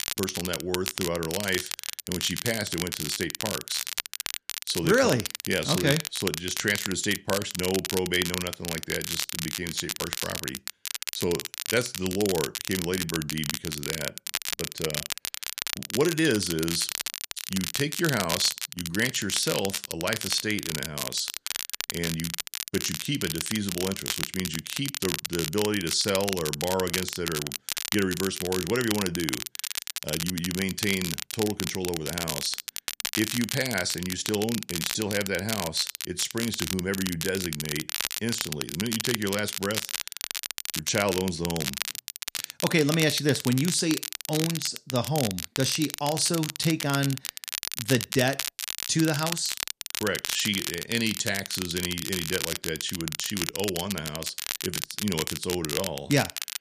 personal net worth throughout her life and when she passed it went to the state parks so they, really? Uh, yeah. So, okay. they, so it just transferred to state parks, no probate, no nothing like that. It just became state parks property. So that's the lore. It became the Ladybird deed because of that. But uh, what it is is you take your house, you grant yourself a life estate in a house, and you but you keep a defeasible interest, which means you keep the, the ability to sell or borrow against it or get a reverse mortgage, whatever you want to do. Uh, you you maintain total control over the house if you pass and you still own and you still have that house it springs to whomever you designate instantly the minute you take your last breath your child owns the home okay let me ask you this when you say owns the home does she also take on the debt to the house correct she any taxes any any debt like that she would she would owe on the house if it's you know if it's owed at all yeah uh,